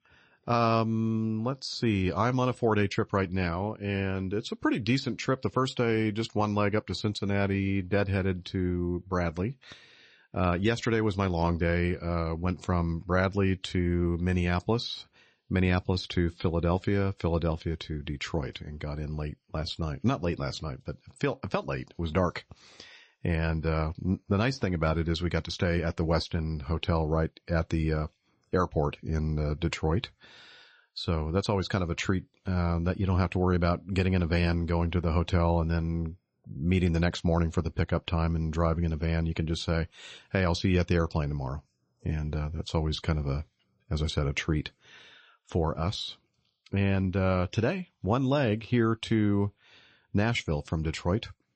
Um, let's see. I'm on a four day trip right now, and it's a pretty decent trip. The first day, just one leg up to Cincinnati, deadheaded to Bradley. Uh, yesterday was my long day. Uh, went from Bradley to Minneapolis. Minneapolis to Philadelphia, Philadelphia to Detroit, and got in late last night. Not late last night, but I, feel, I felt late. It was dark. And uh, n- the nice thing about it is we got to stay at the Westin Hotel right at the uh, airport in uh, Detroit. So that's always kind of a treat uh, that you don't have to worry about getting in a van, going to the hotel, and then meeting the next morning for the pickup time and driving in a van. You can just say, hey, I'll see you at the airplane tomorrow. And uh, that's always kind of a, as I said, a treat. For us. And uh, today, one leg here to Nashville from Detroit.